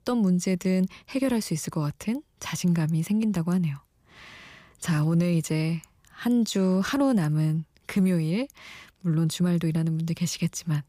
문제든 해결할 수 있을 것 같은 자신감이 생긴다고 하네요. 자, 오늘 이제 한주 하루 남은 금요일. 물론 주말도 일하는 분들 계시겠지만